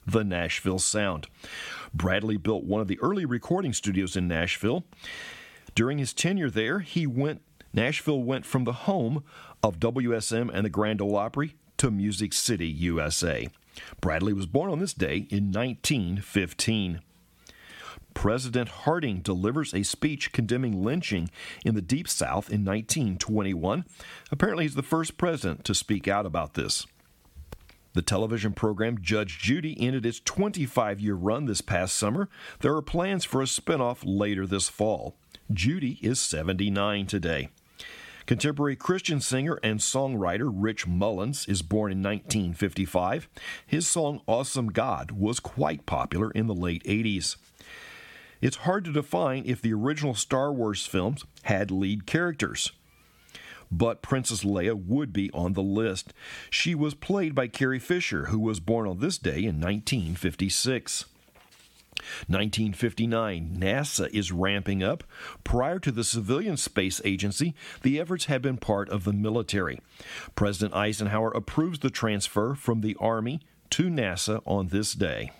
the nashville sound bradley built one of the early recording studios in nashville during his tenure there he went, nashville went from the home of wsm and the grand ole opry to music city usa Bradley was born on this day in 1915. President Harding delivers a speech condemning lynching in the Deep South in 1921. Apparently, he's the first president to speak out about this. The television program Judge Judy ended its 25 year run this past summer. There are plans for a spinoff later this fall. Judy is 79 today. Contemporary Christian singer and songwriter Rich Mullins is born in 1955. His song Awesome God was quite popular in the late 80s. It's hard to define if the original Star Wars films had lead characters, but Princess Leia would be on the list. She was played by Carrie Fisher, who was born on this day in 1956. Nineteen fifty nine, NASA is ramping up. Prior to the Civilian Space Agency, the efforts had been part of the military. President Eisenhower approves the transfer from the Army to NASA on this day.